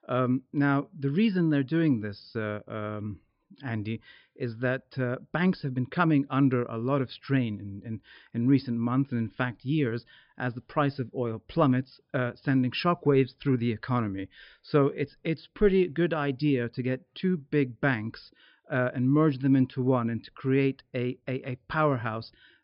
Um, now the reason they're doing this, uh, um, Andy, is that uh, banks have been coming under a lot of strain in, in, in recent months and, in fact, years as the price of oil plummets, uh, sending shockwaves through the economy. So it's it's pretty good idea to get two big banks uh, and merge them into one and to create a a, a powerhouse